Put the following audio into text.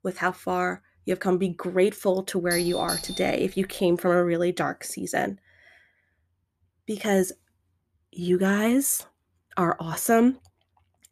with how far you have come. Be grateful to where you are today if you came from a really dark season. Because you guys are awesome